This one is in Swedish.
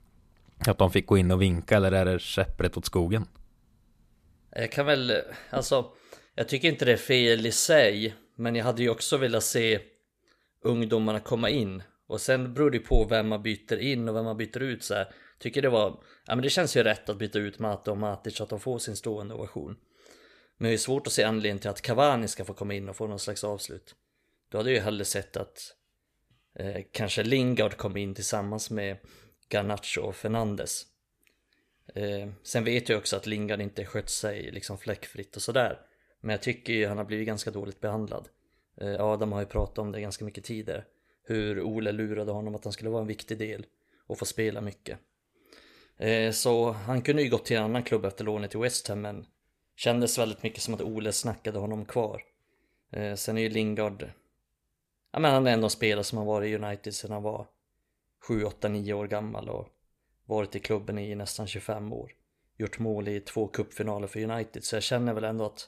Att de fick gå in och vinka Eller är det käpprätt åt skogen? Jag kan väl Alltså Jag tycker inte det är fel i sig Men jag hade ju också velat se Ungdomarna komma in och sen beror det ju på vem man byter in och vem man byter ut så här. Tycker det var... Ja men det känns ju rätt att byta ut mat och Matic så att de får sin stående ovation Men det är svårt att se anledningen till att Cavani ska få komma in och få någon slags avslut Då hade ju heller sett att eh, kanske Lingard kom in tillsammans med Garnacho och Fernandes. Eh, sen vet jag ju också att Lingard inte skött sig liksom fläckfritt och sådär Men jag tycker ju han har blivit ganska dåligt behandlad eh, Adam har ju pratat om det ganska mycket tidigare hur Ole lurade honom att han skulle vara en viktig del och få spela mycket. Eh, så han kunde ju gått till en annan klubb efter lånet i West Ham men kändes väldigt mycket som att Ole snackade honom kvar. Eh, sen är ju Lingard... Ja, men han är ändå spelare som har varit i United sedan han var 7, 8, 9 år gammal och varit i klubben i nästan 25 år. Gjort mål i två kuppfinaler för United så jag känner väl ändå att